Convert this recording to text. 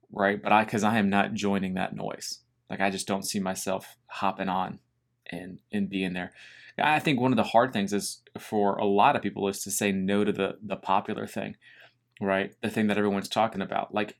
Right. But I, because I am not joining that noise. Like, I just don't see myself hopping on and, and being there. I think one of the hard things is for a lot of people is to say no to the, the popular thing, right? The thing that everyone's talking about. Like,